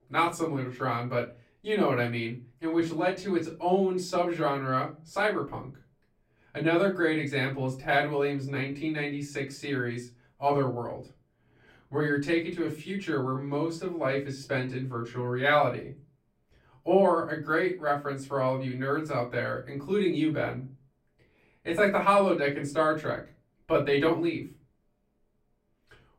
not similar to Tron, but you know what I mean, and which led to its own subgenre, cyberpunk. Another great example is Tad Williams' 1996 series, Otherworld, where you're taken to a future where most of life is spent in virtual reality. Or, a great reference for all of you nerds out there, including you, Ben, it's like the holodeck in Star Trek, but they don't leave.